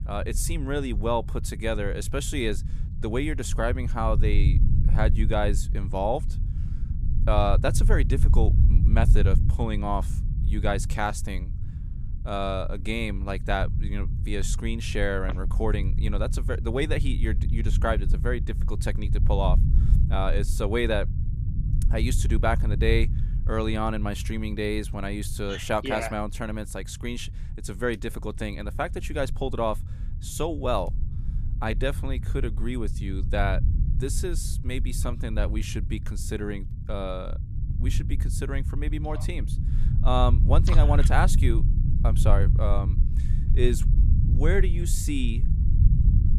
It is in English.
uh, it seemed really well put together especially as the way you're describing how they had you guys involved uh, that's a very difficult method of pulling off. You guys casting uh, a game like that, you know, via screen share and recording. You know, that's a very, the way that you you described. It, it's a very difficult technique to pull off. Uh, it's a way that I used to do back in the day, early on in my streaming days when I used to shoutcast yeah. my own tournaments. Like screen, sh- it's a very difficult thing. And the fact that you guys pulled it off so well, I definitely could agree with you that. This is maybe something that we should be considering. Uh, we should be considering for maybe more teams. Um, one thing I wanted to ask you, I'm sorry, um, is where do you see